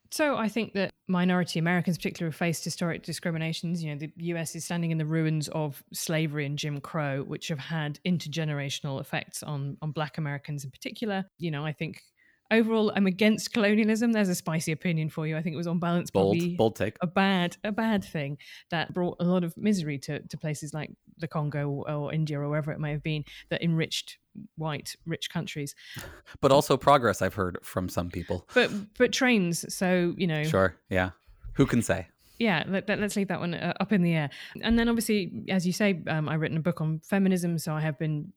so i think that minority americans particularly have faced historic discriminations you know the us is standing in the ruins of slavery and jim crow which have had intergenerational effects on on black americans in particular you know i think overall i'm against colonialism there's a spicy opinion for you i think it was on balance baltic bold, bold a bad a bad thing that brought a lot of misery to to places like the Congo or India or wherever it may have been that enriched white rich countries, but also progress. I've heard from some people, but but trains. So you know, sure, yeah. Who can say? Yeah, let, let's leave that one up in the air. And then obviously, as you say, um, I've written a book on feminism, so I have been